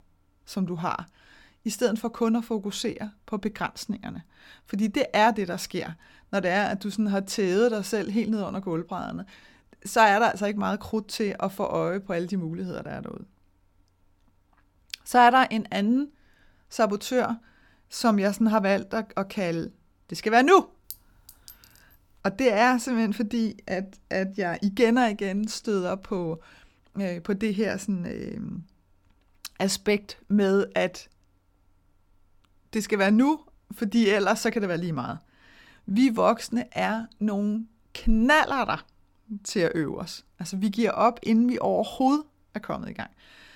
som du har, i stedet for kun at fokusere på begrænsningerne. Fordi det er det, der sker, når det er, at du sådan har tædet dig selv helt ned under gulvbrædderne. Så er der altså ikke meget krudt til at få øje på alle de muligheder, der er derude. Så er der en anden sabotør, som jeg sådan har valgt at kalde. Det skal være nu. Og det er simpelthen fordi, at, at jeg igen og igen støder på, øh, på det her sådan øh, aspekt med, at det skal være nu, fordi ellers så kan det være lige meget. Vi voksne er nogle knaller, til at øve os. Altså, vi giver op, inden vi overhovedet er kommet i gang.